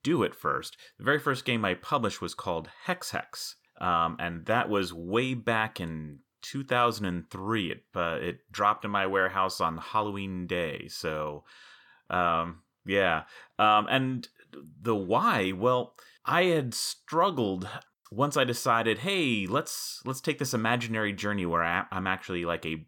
do it first, the very first game I published was called Hex Hex, um, and that was way back in two thousand and three. It uh, it dropped in my warehouse on Halloween Day. So, um, yeah, um, and the why? Well, I had struggled once. I decided, hey, let's let's take this imaginary journey where I, I'm actually like a,